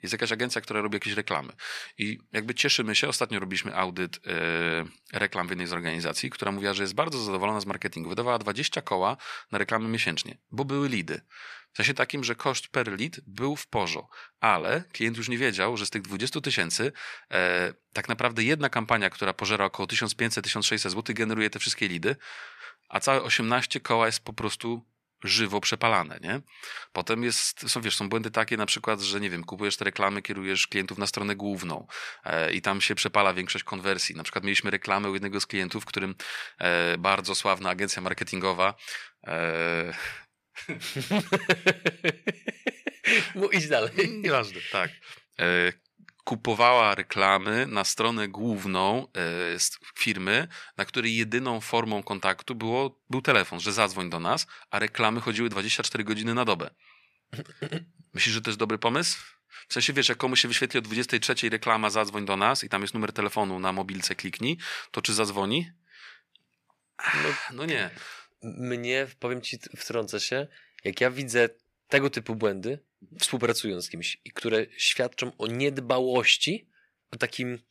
Jest jakaś agencja, która robi jakieś reklamy. I jakby cieszymy się, ostatnio robiliśmy audyt yy, reklam w jednej z organizacji, która mówiła, że jest bardzo zadowolona z marketingu. Wydawała 20 koła na reklamy miesięcznie. Bo były lidy. W sensie takim, że koszt per lit był w pożo, ale klient już nie wiedział, że z tych 20 tysięcy e, tak naprawdę jedna kampania, która pożera około 1500-1600 zł, generuje te wszystkie lidy, a całe 18 koła jest po prostu żywo przepalane, nie? Potem jest, są, wiesz, są błędy takie na przykład, że nie wiem, kupujesz te reklamy, kierujesz klientów na stronę główną e, i tam się przepala większość konwersji. Na przykład mieliśmy reklamę u jednego z klientów, w którym e, bardzo sławna agencja marketingowa. E, iść dalej, nieważne. Tak. E, kupowała reklamy na stronę główną e, z firmy, na której jedyną formą kontaktu było, był telefon, że zadzwoń do nas. A reklamy chodziły 24 godziny na dobę. Myślisz, że to jest dobry pomysł? W sensie, wiesz, jak komuś się wyświetli o 23:00 reklama zadzwoń do nas, i tam jest numer telefonu na mobilce, kliknij, to czy zadzwoni? Ach, no nie. Mnie, powiem ci, wtrącę się, jak ja widzę tego typu błędy, współpracując z kimś i które świadczą o niedbałości, o takim